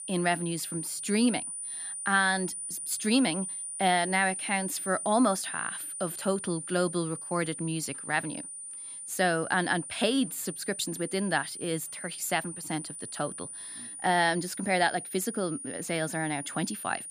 in revenues from streaming and streaming uh, now accounts for almost half of total global recorded music revenue so, and, and paid subscriptions within that is 37% of the total. Um, just compare that, like physical sales are now